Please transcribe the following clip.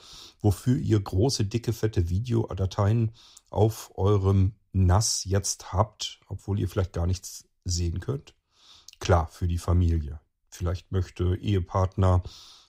wofür ihr große, dicke, fette Videodateien auf eurem Nass jetzt habt, obwohl ihr vielleicht gar nichts sehen könnt? Klar, für die Familie. Vielleicht möchte Ehepartner.